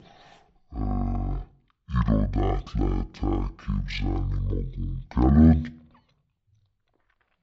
ö, irodát lehet elképzelni magunk előtt,